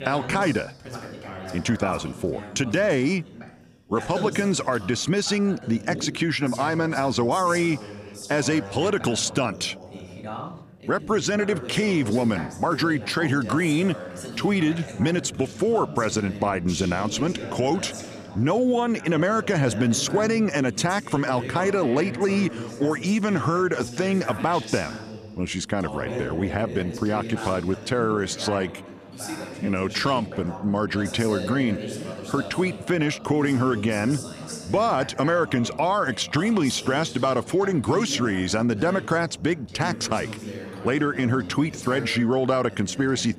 Al Qaeda in 2004. Today, Republicans are dismissing the execution of Ayman Al-Zawari as a political stunt. Representative Cave woman, Marjorie Traitor Green, tweeted minutes before President Biden's announcement, quote, No one in America has been sweating an attack from Al-Qaeda lately or even heard a thing about them. Well, she's kind of right there. We have been preoccupied with terrorists like you know Trump and Marjorie Taylor Green. Her tweet finished quoting her again. But Americans are extremely stressed about affording groceries and the Democrats' big tax hike. Later in her tweet thread, she rolled out a conspiracy